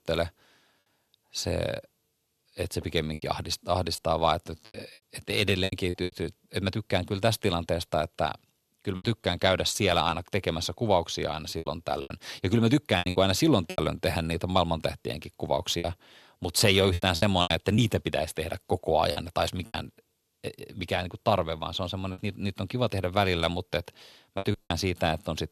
Se, että se pikemminkin ahdistaa vaan, että, että edelleenkin tyytyy, että, että, että mä tykkään kyllä tästä tilanteesta, että Kyllä mä tykkään käydä siellä aina tekemässä kuvauksia aina silloin tällöin. Ja kyllä mä tykkään niin kuin aina silloin tällöin tehdä niitä maailmantehtienkin kuvauksia. Mutta se ei ole yhtään semmoinen, että niitä pitäisi tehdä koko ajan tai mikään, mikään niin kuin tarve. Vaan se on semmoinen, että niitä on kiva tehdä välillä. Mutta et mä tykkään siitä, että on